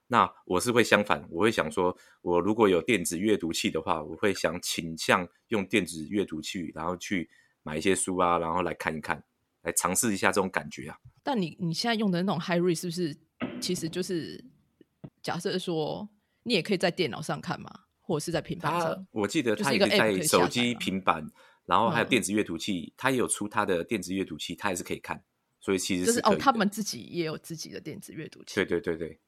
那我是会相反，我会想说我如果有电子阅读器的话，我会想倾向用电子阅读器，然后去买一些书啊，然后来看一看，来尝试一下这种感觉啊。但你你现在用的那种 HiRes 是不是其实就是？假设说你也可以在电脑上看嘛，或者是在平板上。我记得他也可以在手机、平板、就是，然后还有电子阅读器、嗯，他也有出他的电子阅读器，他也是可以看。所以其实是、就是、哦，他们自己也有自己的电子阅读器。对对对对